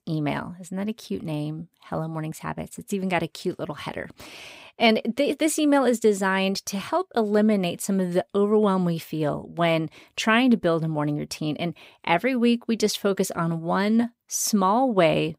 email. Isn't that a cute name? Hello Mornings Habits. It's even got a cute little header. And th- this email is designed to help eliminate some of the overwhelm we feel when trying to build a morning routine. And every week we just focus on one small way